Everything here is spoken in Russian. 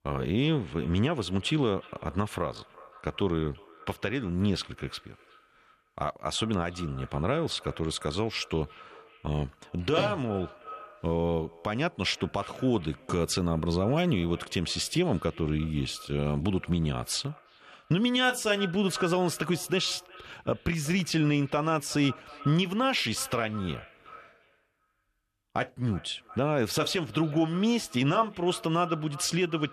И меня возмутила одна фраза, которую повторили несколько экспертов. Особенно один мне понравился, который сказал, что... Да, мол, понятно, что подходы к ценообразованию и вот к тем системам, которые есть, будут меняться. Но меняться они будут, сказал он, с такой, знаешь, презрительной интонацией не в нашей стране. Отнюдь, да, совсем в другом месте, и нам просто надо будет